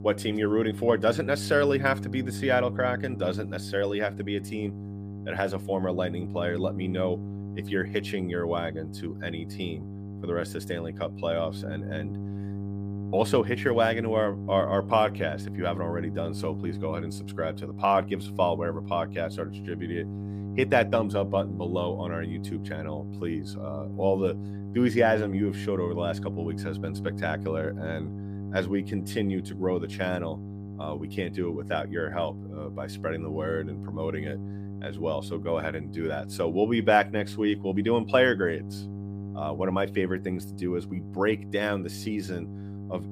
what team you're rooting for. It doesn't necessarily have to be the Seattle Kraken, doesn't necessarily have to be a team that has a former Lightning player. Let me know if you're hitching your wagon to any team for the rest of the Stanley Cup playoffs. And, and also, hitch your wagon to our, our, our podcast. If you haven't already done so, please go ahead and subscribe to the pod, give us a follow wherever podcasts are distributed. Hit that thumbs up button below on our YouTube channel, please. Uh, all the enthusiasm you have showed over the last couple of weeks has been spectacular, and as we continue to grow the channel, uh, we can't do it without your help uh, by spreading the word and promoting it as well. So go ahead and do that. So we'll be back next week. We'll be doing player grades. Uh, one of my favorite things to do is we break down the season of